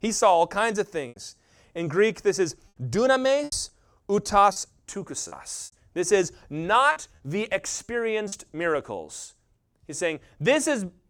He saw all kinds of things. In Greek, this is dunames utas tukusas. This is not the experienced miracles. He's saying this is